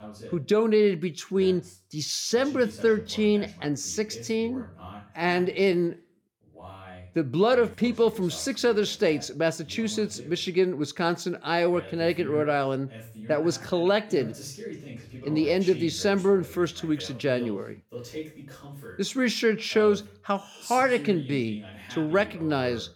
who donated between December 13 and 16 and in the blood of people from six other states Massachusetts, Michigan, Wisconsin, Iowa, Connecticut, Rhode Island that was collected in the end of December and first two weeks of January. This research shows how hard it can be to recognize